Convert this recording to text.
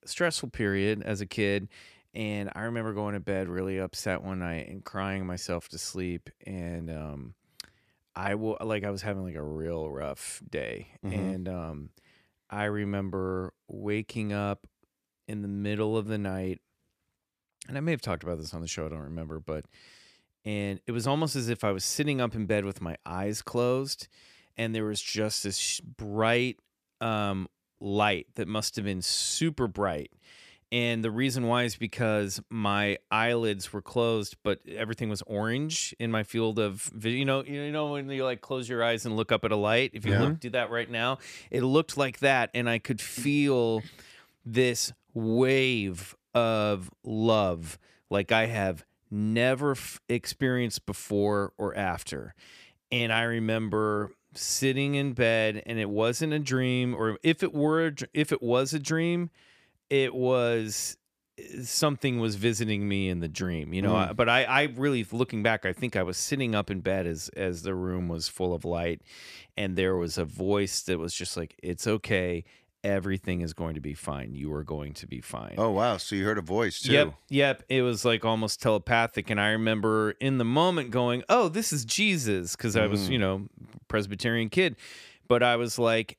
a stressful period as a kid and i remember going to bed really upset one night and crying myself to sleep and um, i was like i was having like a real rough day mm-hmm. and um, i remember waking up in the middle of the night and i may have talked about this on the show i don't remember but and it was almost as if i was sitting up in bed with my eyes closed and there was just this bright um, light that must have been super bright and the reason why is because my eyelids were closed, but everything was orange in my field of vision. You know, you know, when you like close your eyes and look up at a light. If you do yeah. that right now, it looked like that, and I could feel this wave of love like I have never f- experienced before or after. And I remember sitting in bed, and it wasn't a dream. Or if it were, a, if it was a dream it was something was visiting me in the dream you know mm. I, but i i really looking back i think i was sitting up in bed as as the room was full of light and there was a voice that was just like it's okay everything is going to be fine you are going to be fine oh wow so you heard a voice too yep yep it was like almost telepathic and i remember in the moment going oh this is jesus cuz mm. i was you know presbyterian kid but I was like,